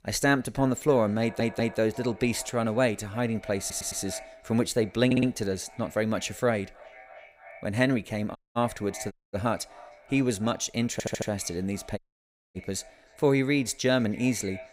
I stamped upon the floor and made those little beasts run away to hiding places from which they blinked at us, not very much afraid. When Henry came afterwards to the hut, he was much interested in these papers, for he reads German easily,